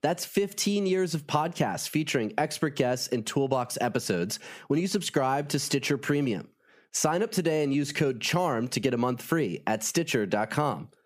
That's 15 years of podcasts featuring expert guests and toolbox episodes when you subscribe to Stitcher Premium. Sign up today and use code CHARM to get a month free at Stitcher.com.